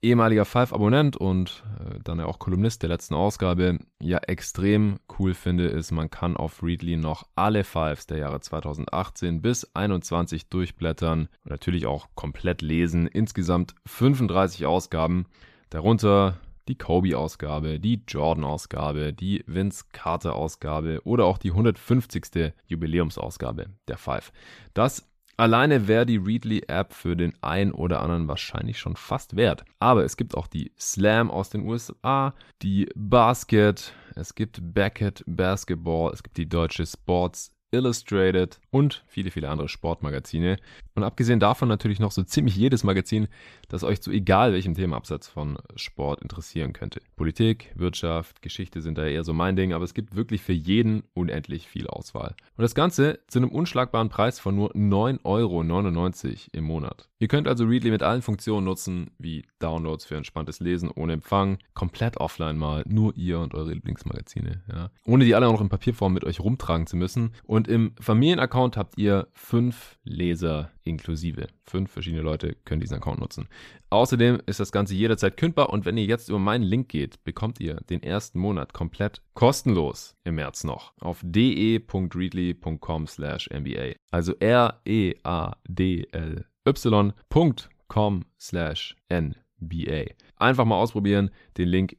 ehemaliger Five-Abonnent und äh, dann ja auch Kolumnist der letzten Ausgabe ja extrem cool finde, ist, man kann auf Readly noch alle Fives der Jahre 2018 bis 2021 durchblättern und natürlich auch komplett lesen. Insgesamt 35 Ausgaben, darunter die Kobe-Ausgabe, die Jordan-Ausgabe, die Vince Carter-Ausgabe oder auch die 150. Jubiläumsausgabe der Five. Das alleine wäre die Readly App für den einen oder anderen wahrscheinlich schon fast wert. Aber es gibt auch die Slam aus den USA, die Basket. Es gibt Beckett Basketball, es gibt die deutsche Sports. Illustrated und viele, viele andere Sportmagazine. Und abgesehen davon natürlich noch so ziemlich jedes Magazin, das euch zu egal welchem Themenabsatz von Sport interessieren könnte. Politik, Wirtschaft, Geschichte sind da eher so mein Ding, aber es gibt wirklich für jeden unendlich viel Auswahl. Und das Ganze zu einem unschlagbaren Preis von nur 9,99 Euro im Monat. Ihr könnt also Readly mit allen Funktionen nutzen, wie Downloads für entspanntes Lesen ohne Empfang, komplett offline mal, nur ihr und eure Lieblingsmagazine, ja. ohne die alle auch noch in Papierform mit euch rumtragen zu müssen. Und und im Familienaccount habt ihr fünf Leser inklusive. Fünf verschiedene Leute können diesen Account nutzen. Außerdem ist das Ganze jederzeit kündbar. Und wenn ihr jetzt über meinen Link geht, bekommt ihr den ersten Monat komplett kostenlos im März noch. Auf dereadlycom MBA. Also r e a d l slash nba Einfach mal ausprobieren. Den Link